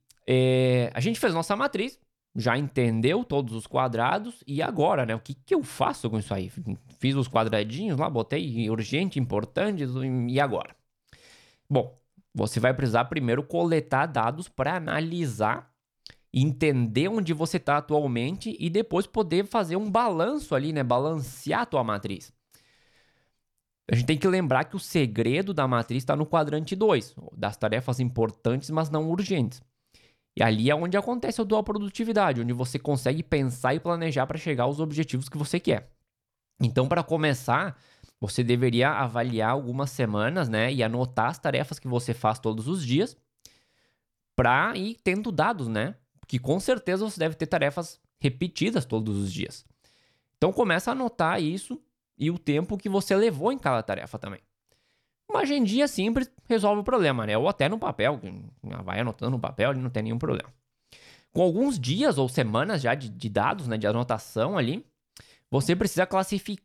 é, a gente fez nossa matriz. Já entendeu todos os quadrados? E agora, né? O que, que eu faço com isso aí? Fiz os quadradinhos lá, botei urgente, importante, e agora? Bom, você vai precisar primeiro coletar dados para analisar, entender onde você está atualmente e depois poder fazer um balanço ali, né? Balancear a sua matriz. A gente tem que lembrar que o segredo da matriz está no quadrante 2, das tarefas importantes, mas não urgentes. E ali é onde acontece a dual produtividade, onde você consegue pensar e planejar para chegar aos objetivos que você quer. Então, para começar, você deveria avaliar algumas semanas, né? E anotar as tarefas que você faz todos os dias para ir tendo dados, né? Que com certeza você deve ter tarefas repetidas todos os dias. Então começa a anotar isso e o tempo que você levou em cada tarefa também. Mas em dia sempre resolve o problema, né? Ou até no papel, ela vai anotando no papel, e não tem nenhum problema. Com alguns dias ou semanas já de, de dados, né? De anotação ali, você precisa